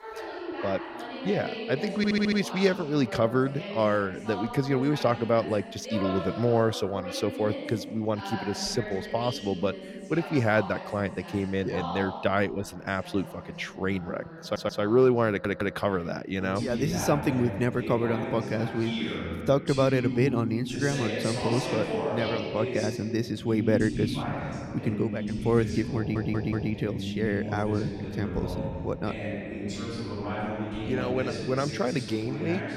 But yeah, I think we, we haven't really covered our that we, because, you know, we always talk about like just eat a little bit more, so on and so forth, because we want to keep it as simple as possible. But what if we had that client that came in yeah. and their diet was an absolute fucking train wreck? So I really wanted to cover that, you know? Yeah, this is something we've never covered on the podcast. We've, Talked about it a bit on Instagram on some posts, but never on the podcast. And this is way better because we can go back and forth, give more details, share our examples, and whatnot. You know, when I, when I'm trying to gain weight,